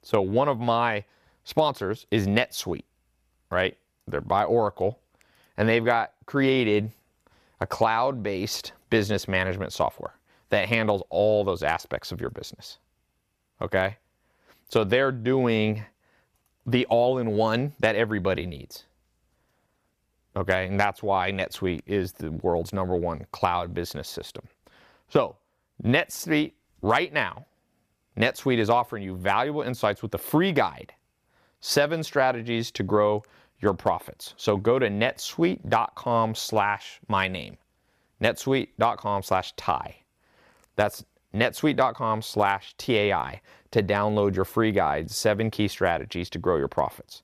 So one of my sponsors is NetSuite, right? They're by Oracle and they've got created a cloud-based business management software that handles all those aspects of your business okay so they're doing the all-in-one that everybody needs okay and that's why netsuite is the world's number one cloud business system so netsuite right now netsuite is offering you valuable insights with a free guide seven strategies to grow your profits so go to netsuite.com slash my name netsuite.com slash tie that's netsuite.com slash TAI to download your free guide, seven key strategies to grow your profits.